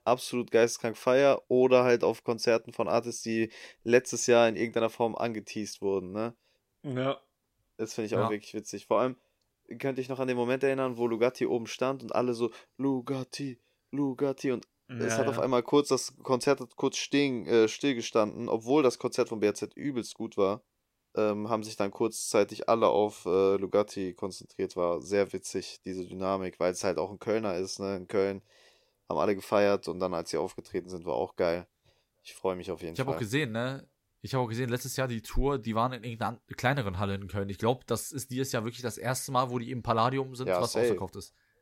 absolut geisteskrank feiere oder halt auf Konzerten von Artists, die letztes Jahr in irgendeiner Form angeteased wurden, ne. Ja. Das finde ich ja. auch wirklich witzig. Vor allem könnte ich noch an den Moment erinnern, wo Lugatti oben stand und alle so Lugatti, Lugatti und ja, es hat ja. auf einmal kurz, das Konzert hat kurz äh, stillgestanden, obwohl das Konzert von BZ übelst gut war, ähm, haben sich dann kurzzeitig alle auf äh, Lugatti konzentriert, war sehr witzig, diese Dynamik, weil es halt auch ein Kölner ist, ne? in Köln, haben alle gefeiert und dann als sie aufgetreten sind, war auch geil. Ich freue mich auf jeden ich hab Fall. Ich habe auch gesehen, ne, ich habe auch gesehen, letztes Jahr die Tour, die waren in irgendeiner kleineren Halle in Köln. Ich glaube, das ist dieses ist Jahr wirklich das erste Mal, wo die im Palladium sind, ja, was safe. ausverkauft ist.